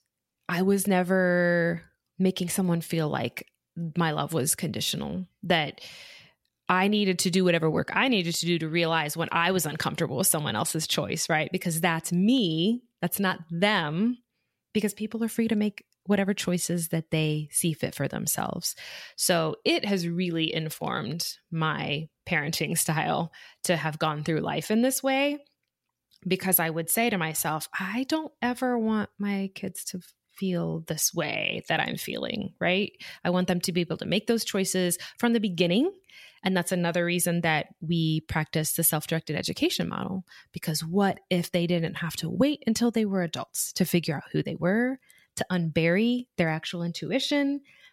i was never making someone feel like my love was conditional that I needed to do whatever work I needed to do to realize when I was uncomfortable with someone else's choice, right? Because that's me. That's not them. Because people are free to make whatever choices that they see fit for themselves. So it has really informed my parenting style to have gone through life in this way because I would say to myself, I don't ever want my kids to. Feel this way that I'm feeling, right? I want them to be able to make those choices from the beginning. And that's another reason that we practice the self directed education model. Because what if they didn't have to wait until they were adults to figure out who they were, to unbury their actual intuition,